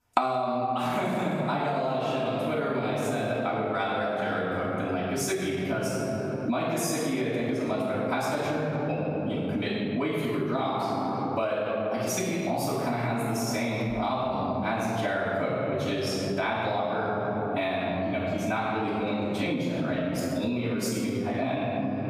um, I got a lot of shit on Twitter when I said that I would rather have Jared Cook than Mike Gasicki because mike Gesicki, i think is a much better pass catcher Well, you know commit way fewer drops but mike isicki also kind of has the same problem as a jared cook which is bad blocker and you know he's not really going to change that right he's only a receiving tight end